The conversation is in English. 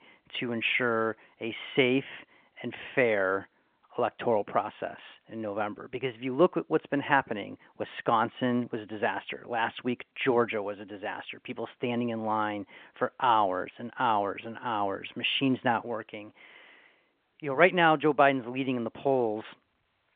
to ensure a safe and fair electoral process in november because if you look at what's been happening wisconsin was a disaster last week georgia was a disaster people standing in line for hours and hours and hours machines not working you know right now joe biden's leading in the polls